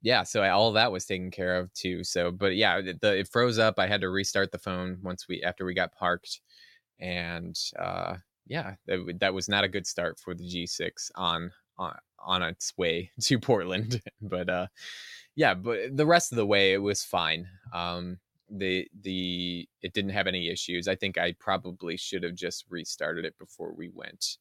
yeah, so I, all that was taken care of, too. So but yeah, the, it froze up, I had to restart the phone once we after we got parked. And uh, yeah, it, that was not a good start for the G six on, on on its way to Portland. but uh yeah, but the rest of the way, it was fine. Um, the, the it didn't have any issues i think i probably should have just restarted it before we went